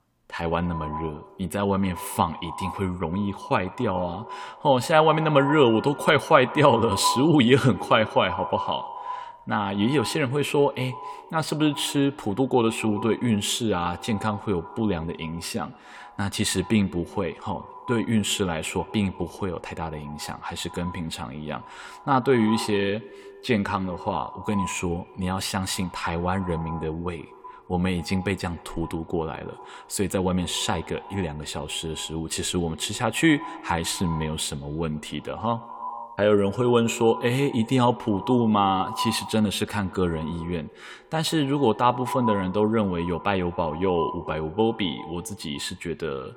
台湾那么热，你在外面放一定会容易坏掉啊！哦，现在外面那么热，我都快坏掉了，食物也很快坏，好不好？那也有些人会说，诶，那是不是吃普渡过的食物对运势啊、健康会有不良的影响？那其实并不会，哈、哦，对运势来说，并不会有太大的影响，还是跟平常一样。那对于一些健康的话，我跟你说，你要相信台湾人民的胃。我们已经被这样荼毒过来了，所以在外面晒个一两个小时的食物，其实我们吃下去还是没有什么问题的哈。还有人会问说：“诶、欸、一定要普渡吗？”其实真的是看个人意愿。但是如果大部分的人都认为有拜有保佑，无拜无波比，我自己是觉得